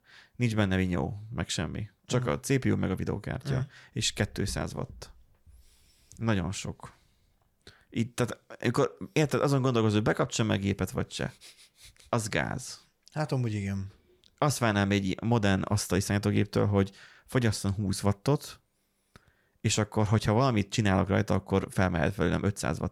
Nincs benne vinyó, meg semmi. Csak e. a CPU, meg a videokártya. E. és 200 watt. Nagyon sok. Itt, tehát, amikor, érted, azon gondolkozó, hogy bekapcsol meg gépet, vagy se. Az gáz. Hát, amúgy igen. Azt várnám egy modern asztali szállítógéptől, hogy fogyasszon 20 wattot, és akkor, hogyha valamit csinálok rajta, akkor felmehet velem 500